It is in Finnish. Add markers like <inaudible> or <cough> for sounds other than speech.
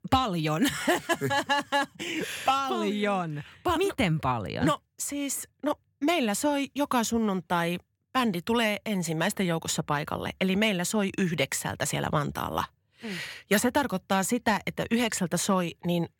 paljon. <tosikko> <tosikko> paljon. Pal- Miten pal- no, paljon? No siis, no meillä soi joka sunnuntai... Bändi tulee ensimmäistä joukossa paikalle, eli meillä soi yhdeksältä siellä Vantaalla. Mm. Ja se tarkoittaa sitä, että yhdeksältä soi, niin